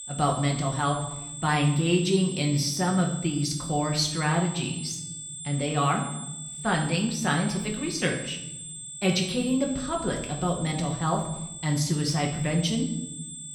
about mental health. By engaging in some of these core strategies, and they are funding scientific research, educating the public about mental health and suicide prevention,